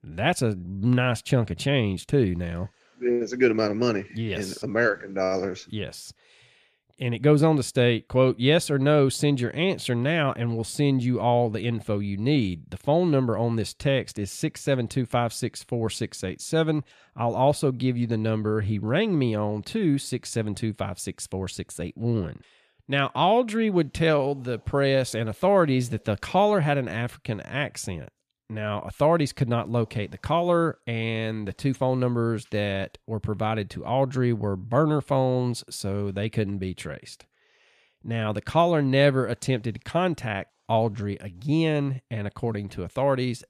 That's a nice chunk of change, too, now. It's a good amount of money yes. in American dollars. Yes. And it goes on to state, quote, yes or no, send your answer now and we'll send you all the info you need. The phone number on this text is 672 564 687. I'll also give you the number he rang me on to 672 564 681. Now, Audrey would tell the press and authorities that the caller had an African accent. Now, authorities could not locate the caller, and the two phone numbers that were provided to Audrey were burner phones, so they couldn't be traced. Now the caller never attempted to contact Audrey again. And according to authorities,